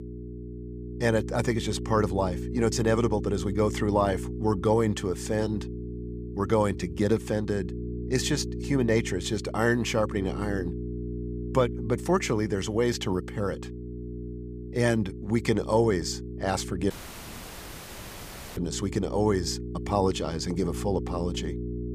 And it, I think it's just part of life. You know, it's inevitable that as we go through life, we're going to offend, we're going to get offended. It's just human nature. It's just iron sharpening iron. But but fortunately, there's ways to repair it, and we can always ask forgiveness. We can always apologize and give a full apology.